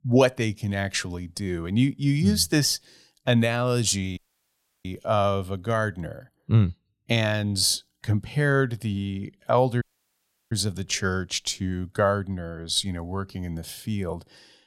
what they can actually do, and you you use mm. this analogy of a gardener mm. and compared the elders of the church to gardeners, you know, working in the field.